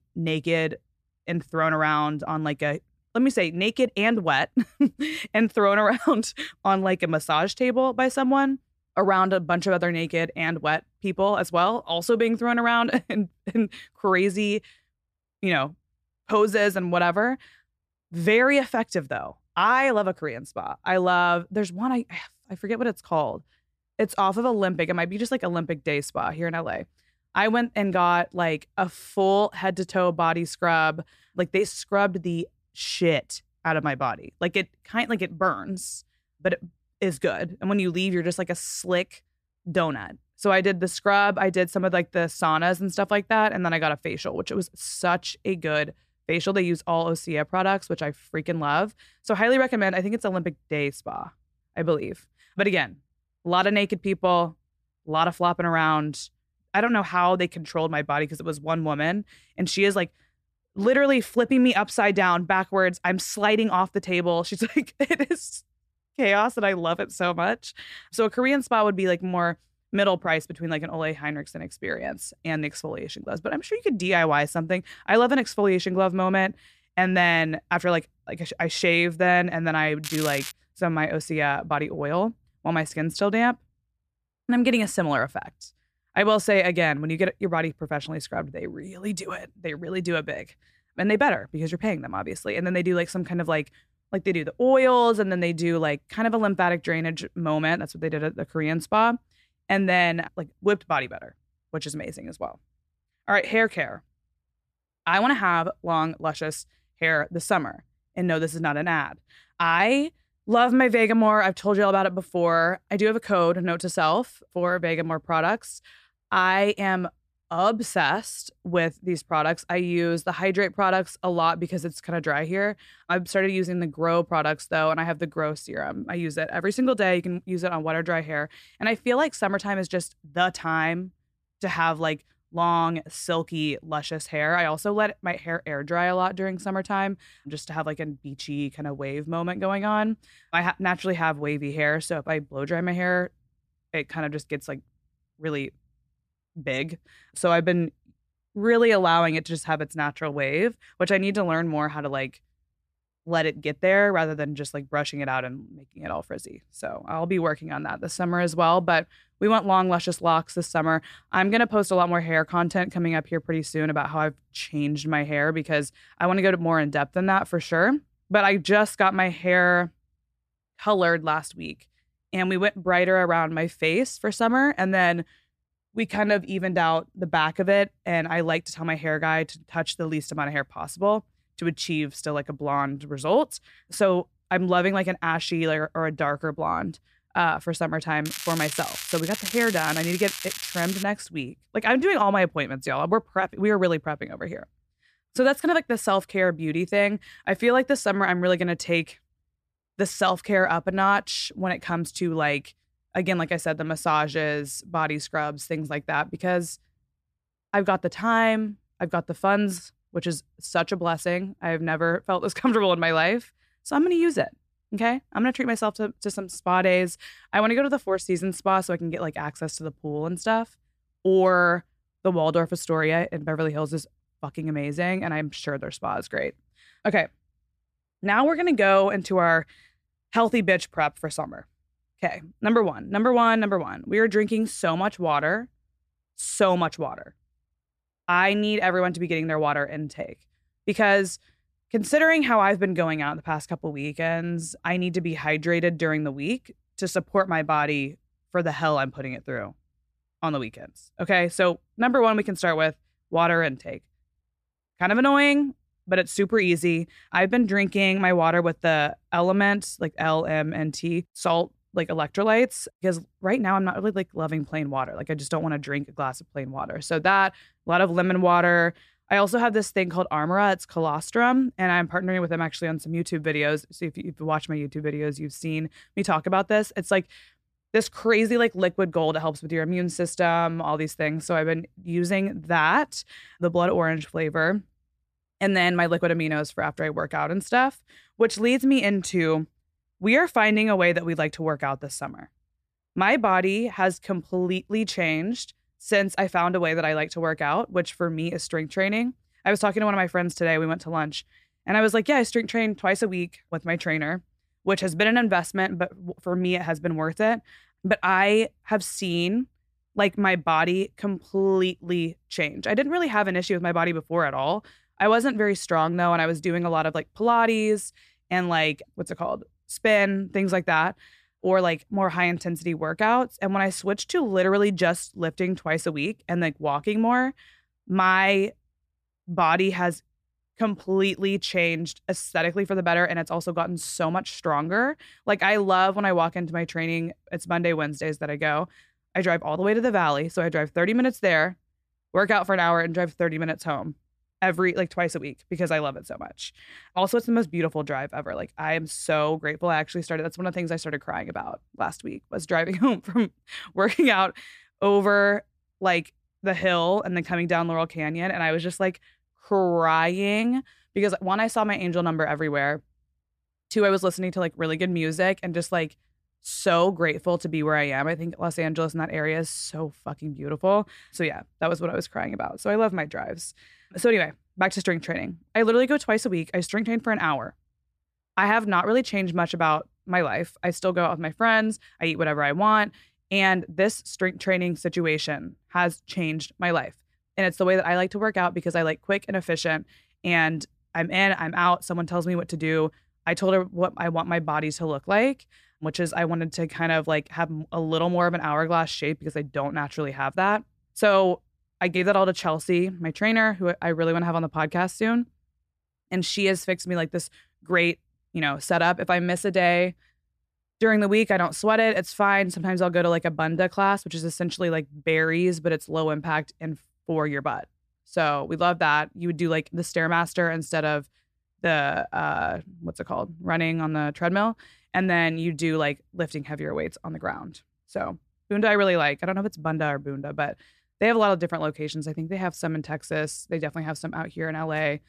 naked and thrown around on like a let me say naked and wet and thrown around on like a massage table by someone around a bunch of other naked and wet people as well also being thrown around and in, in crazy you know hoses and whatever. Very effective though. I love a Korean spa. I love there's one I I forget what it's called. It's off of Olympic. It might be just like Olympic Day Spa here in LA. I went and got like a full head to toe body scrub. Like they scrubbed the shit out of my body. Like it kind of like it burns, but it is good. And when you leave you're just like a slick donut. So I did the scrub, I did some of like the saunas and stuff like that and then I got a facial, which it was such a good Facial, they use all OCA products, which I freaking love. So, highly recommend. I think it's Olympic Day Spa, I believe. But again, a lot of naked people, a lot of flopping around. I don't know how they controlled my body because it was one woman and she is like literally flipping me upside down backwards. I'm sliding off the table. She's like, it is chaos and I love it so much. So, a Korean spa would be like more middle price between like an Ole Heinrichsen experience and the exfoliation gloves, but I'm sure you could DIY something. I love an exfoliation glove moment. And then after like, like I shave then, and then I do like some of my Osea body oil while my skin's still damp and I'm getting a similar effect. I will say again, when you get your body professionally scrubbed, they really do it. They really do it big and they better because you're paying them obviously. And then they do like some kind of like, like they do the oils and then they do like kind of a lymphatic drainage moment. That's what they did at the Korean spa and then like whipped body butter which is amazing as well all right hair care i want to have long luscious hair this summer and no this is not an ad i love my vegamore i've told you all about it before i do have a code note to self for vegamore products i am Obsessed with these products. I use the hydrate products a lot because it's kind of dry here. I've started using the grow products though, and I have the grow serum. I use it every single day. You can use it on wet or dry hair. And I feel like summertime is just the time to have like long, silky, luscious hair. I also let my hair air dry a lot during summertime just to have like a beachy kind of wave moment going on. I ha- naturally have wavy hair. So if I blow dry my hair, it kind of just gets like really. Big. So I've been really allowing it to just have its natural wave, which I need to learn more how to like let it get there rather than just like brushing it out and making it all frizzy. So, I'll be working on that this summer as well. But we want long, luscious locks this summer. I'm gonna post a lot more hair content coming up here pretty soon about how I've changed my hair because I want to go to more in depth than that for sure. But I just got my hair colored last week, and we went brighter around my face for summer. and then, we kind of evened out the back of it. And I like to tell my hair guy to touch the least amount of hair possible to achieve still like a blonde result. So I'm loving like an ashy or a darker blonde uh, for summertime for myself. So we got the hair done. I need to get it trimmed next week. Like I'm doing all my appointments, y'all. We're prepping. We are really prepping over here. So that's kind of like the self care beauty thing. I feel like this summer I'm really going to take the self care up a notch when it comes to like. Again, like I said, the massages, body scrubs, things like that, because I've got the time. I've got the funds, which is such a blessing. I've never felt this comfortable in my life. So I'm going to use it. OK, I'm going to treat myself to, to some spa days. I want to go to the Four Seasons Spa so I can get like access to the pool and stuff. Or the Waldorf Astoria in Beverly Hills is fucking amazing. And I'm sure their spa is great. OK, now we're going to go into our healthy bitch prep for summer. Okay. Number 1. Number 1. Number 1. We are drinking so much water. So much water. I need everyone to be getting their water intake because considering how I've been going out the past couple weekends, I need to be hydrated during the week to support my body for the hell I'm putting it through on the weekends. Okay? So, number 1 we can start with water intake. Kind of annoying, but it's super easy. I've been drinking my water with the elements, like LMNT salt like electrolytes cuz right now I'm not really like loving plain water like I just don't want to drink a glass of plain water. So that a lot of lemon water. I also have this thing called Armora, it's colostrum and I'm partnering with them actually on some YouTube videos. So if you've watched my YouTube videos, you've seen me talk about this. It's like this crazy like liquid gold that helps with your immune system, all these things. So I've been using that, the blood orange flavor. And then my liquid amino's for after I work out and stuff, which leads me into we are finding a way that we'd like to work out this summer. My body has completely changed since I found a way that I like to work out, which for me is strength training. I was talking to one of my friends today. We went to lunch and I was like, Yeah, I strength train twice a week with my trainer, which has been an investment, but for me, it has been worth it. But I have seen like my body completely change. I didn't really have an issue with my body before at all. I wasn't very strong though. And I was doing a lot of like Pilates and like, what's it called? spin things like that or like more high intensity workouts and when i switched to literally just lifting twice a week and like walking more my body has completely changed aesthetically for the better and it's also gotten so much stronger like i love when i walk into my training it's monday wednesdays that i go i drive all the way to the valley so i drive 30 minutes there work out for an hour and drive 30 minutes home Every, like, twice a week because I love it so much. Also, it's the most beautiful drive ever. Like, I am so grateful. I actually started, that's one of the things I started crying about last week was driving home from working out over like the hill and then coming down Laurel Canyon. And I was just like crying because one, I saw my angel number everywhere. Two, I was listening to like really good music and just like, so grateful to be where I am. I think Los Angeles and that area is so fucking beautiful. So, yeah, that was what I was crying about. So, I love my drives. So, anyway, back to strength training. I literally go twice a week, I strength train for an hour. I have not really changed much about my life. I still go out with my friends, I eat whatever I want. And this strength training situation has changed my life. And it's the way that I like to work out because I like quick and efficient. And I'm in, I'm out. Someone tells me what to do. I told her what I want my body to look like. Which is I wanted to kind of like have a little more of an hourglass shape because I don't naturally have that. So I gave that all to Chelsea, my trainer, who I really want to have on the podcast soon. And she has fixed me like this great, you know setup. If I miss a day during the week, I don't sweat it. It's fine. Sometimes I'll go to like a Bunda class, which is essentially like berries, but it's low impact and for your butt. So we love that. You would do like the stairmaster instead of the uh, what's it called, running on the treadmill. And then you do like lifting heavier weights on the ground. So Bunda I really like. I don't know if it's Bunda or Bunda, but they have a lot of different locations. I think they have some in Texas. They definitely have some out here in LA.